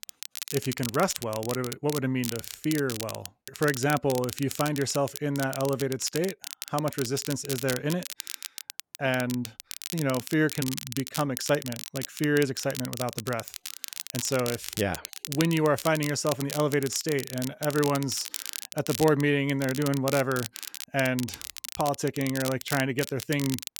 if you can rest well, what, it, what would it mean to fear well? For example, if you find yourself in that elevated state, how much resistance is there in it? And, you know, fear can become excitement. Like fear is excitement without the breath and so if yeah when you are finding yourself in the elevated state and everyone's at the board meeting and they're doing whatever and politicking or like trying to get their thing